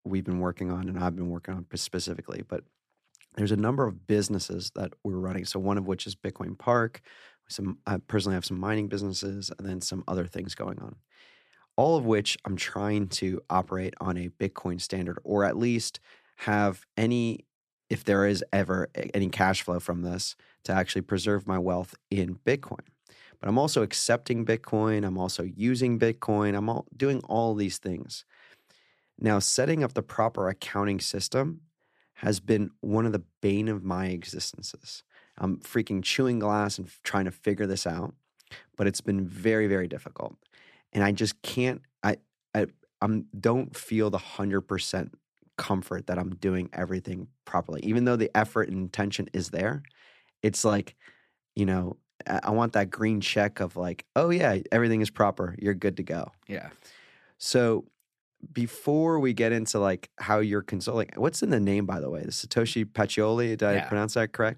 we've been working on and i've been working on specifically but there's a number of businesses that we're running so one of which is bitcoin park some, i personally have some mining businesses and then some other things going on all of which i'm trying to operate on a bitcoin standard or at least have any if there is ever any cash flow from this to actually preserve my wealth in bitcoin but I'm also accepting Bitcoin. I'm also using Bitcoin. I'm all, doing all these things. Now, setting up the proper accounting system has been one of the bane of my existences. I'm freaking chewing glass and f- trying to figure this out, but it's been very, very difficult. And I just can't. I, I I'm don't feel the hundred percent comfort that I'm doing everything properly, even though the effort and intention is there. It's like, you know i want that green check of like oh yeah everything is proper you're good to go yeah so before we get into like how you're consulting what's in the name by the way the satoshi pacioli did yeah. i pronounce that correct